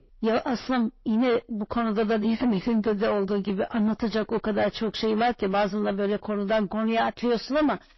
Ya aslan yine bu konuda da diğerlerin de, de olduğu gibi anlatacak o kadar çok şey var ki bazen de böyle konudan konuya atlıyorsun ama